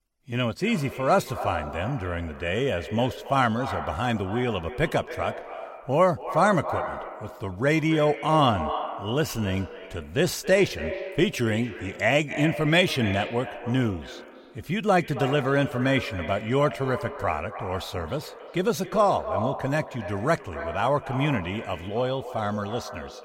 You know, it's easy for us to find them during the day, as most farmers are behind the wheel of a pickup truck. Or farm equipment with the radio on listening to this station featuring the Ag Information Network news. If you'd like to deliver information about your terrific product or service, give us a call and we'll connect you directly with our community of loyal farmer listeners.